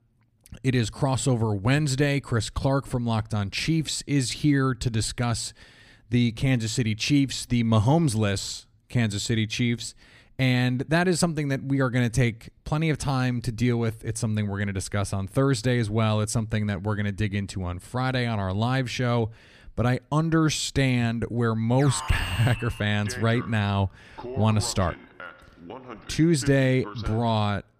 It is Crossover Wednesday. Chris Clark from Locked On Chiefs is here to discuss... The Kansas City Chiefs, the Mahomes Kansas City Chiefs. And that is something that we are going to take plenty of time to deal with. It's something we're going to discuss on Thursday as well. It's something that we're going to dig into on Friday on our live show. But I understand where most Packer fans right now want to start. Tuesday brought